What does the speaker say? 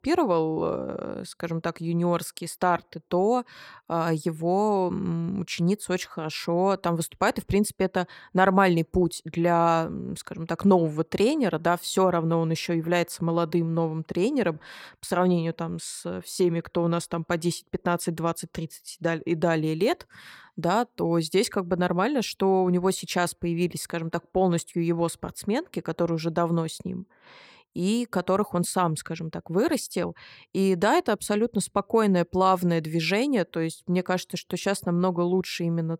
скажем так, юниорские старты, то его ученица очень хорошо там выступает. И, в принципе, это нормальный путь для, скажем так, нового тренера. Да, все равно он еще является молодым новым тренером по сравнению там, с всеми, кто у нас там по 10, 15, 20, 30 и далее лет. Да, то здесь как бы нормально, что у него сейчас появились, скажем так, полностью его спортсменки, которые уже давно с ним и которых он сам, скажем так, вырастил и да, это абсолютно спокойное, плавное движение, то есть мне кажется, что сейчас намного лучше именно